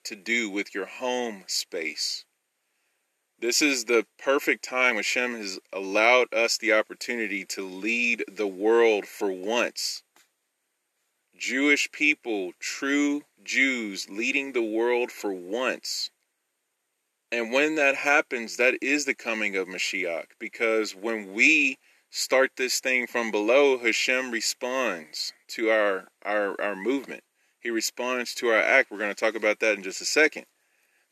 to do with your home space? This is the perfect time when Hashem has allowed us the opportunity to lead the world for once. Jewish people, true Jews, leading the world for once. And when that happens, that is the coming of Mashiach. Because when we start this thing from below, Hashem responds to our, our, our movement, he responds to our act. We're going to talk about that in just a second.